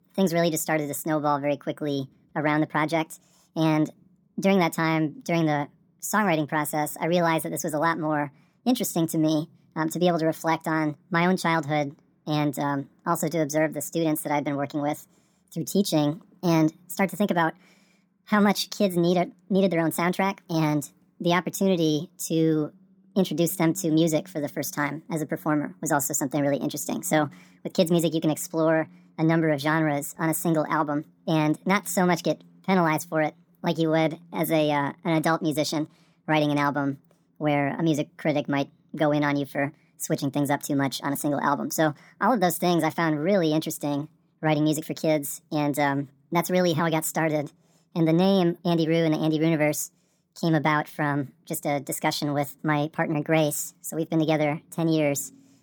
things really just started to snowball very quickly around the project. and during that time, during the songwriting process, i realized that this was a lot more interesting to me, um, to be able to reflect on my own childhood and um, also to observe the students that i'd been working with through teaching and Start to think about how much kids need or needed their own soundtrack and the opportunity to introduce them to music for the first time as a performer was also something really interesting. So, with kids' music, you can explore a number of genres on a single album and not so much get penalized for it like you would as a, uh, an adult musician writing an album where a music critic might go in on you for switching things up too much on a single album so all of those things i found really interesting writing music for kids and um, that's really how i got started and the name andy rue and the andy rue came about from just a discussion with my partner grace so we've been together 10 years